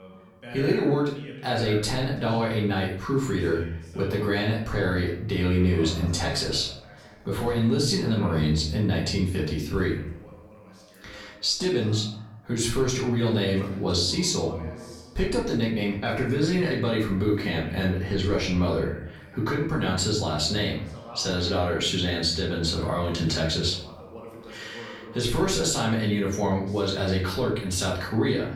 He later worked as a ten dollar a night proofreader with the Granite Prairie Daily News in Texas before enlisting in the Marines in nineteen fifty three. Stibbins. Whose first real name was Cecil, picked up the nickname after visiting a buddy from boot camp and his Russian mother, who couldn't pronounce his last name, said his daughter Suzanne Stibbins of Arlington, Texas. His first assignment in uniform was as a clerk in South Korea,